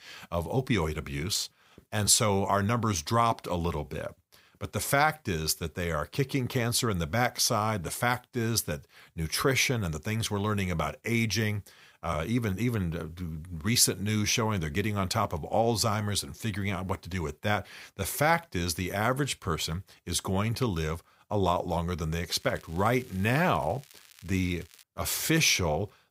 of opioid abuse, and so our numbers dropped a little bit but the fact is that they are kicking cancer in the backside the fact is that nutrition and the things we're learning about aging uh, even even recent news showing they're getting on top of alzheimer's and figuring out what to do with that the fact is the average person is going to live a lot longer than they expect right now the official